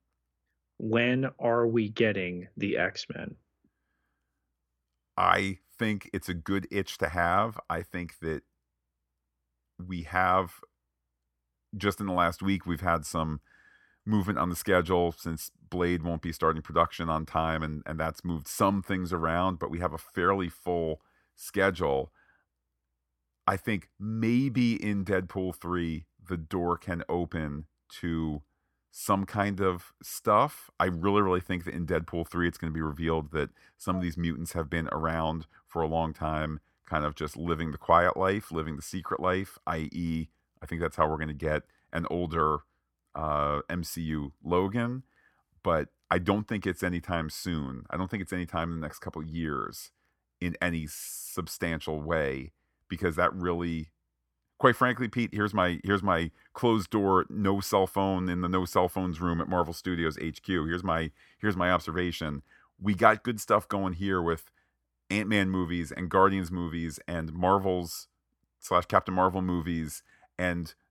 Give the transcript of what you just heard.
when are we getting the x-men i think it's a good itch to have i think that we have. Just in the last week, we've had some movement on the schedule since Blade won't be starting production on time, and, and that's moved some things around. But we have a fairly full schedule. I think maybe in Deadpool 3, the door can open to some kind of stuff. I really, really think that in Deadpool 3, it's going to be revealed that some of these mutants have been around for a long time, kind of just living the quiet life, living the secret life, i.e., I think that's how we're going to get an older uh, MCU Logan, but I don't think it's anytime soon. I don't think it's anytime in the next couple of years in any substantial way because that really, quite frankly, Pete, here's my here's my closed door, no cell phone in the no cell phones room at Marvel Studios HQ. Here's my here's my observation: we got good stuff going here with Ant Man movies and Guardians movies and Marvel's slash Captain Marvel movies and